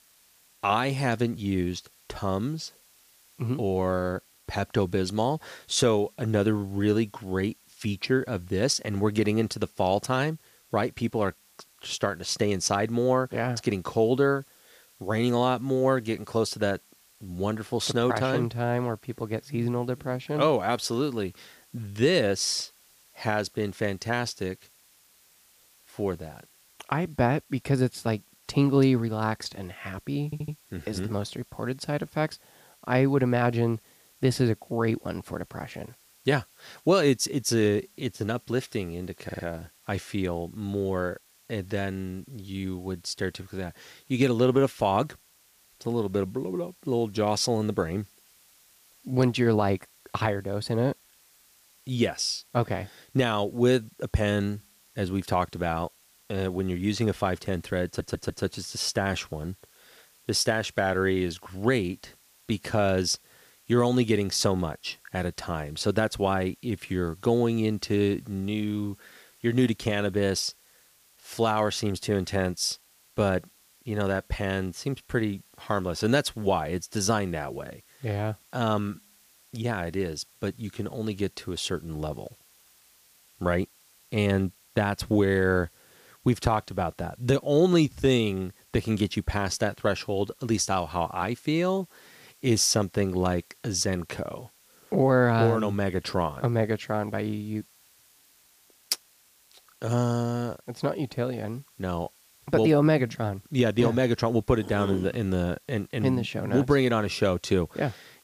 I haven't used Tums mm-hmm. or Pepto Bismol. So, another really great feature of this, and we're getting into the fall time right people are starting to stay inside more yeah it's getting colder raining a lot more getting close to that wonderful depression snow time time where people get seasonal depression oh absolutely this has been fantastic for that i bet because it's like tingly relaxed and happy mm-hmm. is the most reported side effects i would imagine this is a great one for depression yeah, well, it's it's a it's an uplifting indica. I feel more than you would stereotypically. You get a little bit of fog. It's a little bit of a little jostle in the brain. When you're like higher dose in it. Yes. Okay. Now with a pen, as we've talked about, uh, when you're using a five ten thread such as the stash one, the stash battery is great because you're only getting so much at a time so that's why if you're going into new you're new to cannabis flower seems too intense but you know that pen seems pretty harmless and that's why it's designed that way yeah um, yeah it is but you can only get to a certain level right and that's where we've talked about that the only thing that can get you past that threshold at least how, how i feel is something like a Zenko. Or um, or an Omegatron. Omegatron by U. Uh, it's not Utilian. No. But we'll, the Omegatron. Yeah, the yeah. Omegatron. We'll put it down in the in the in, in, in the show notes. We'll bring it on a show too. Yeah.